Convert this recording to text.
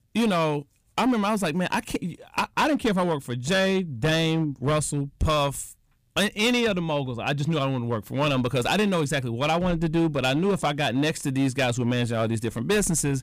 you know i remember i was like man i can't i, I didn't care if i worked for jay dame russell puff any of the moguls i just knew i wouldn't work for one of them because i didn't know exactly what i wanted to do but i knew if i got next to these guys who were managing all these different businesses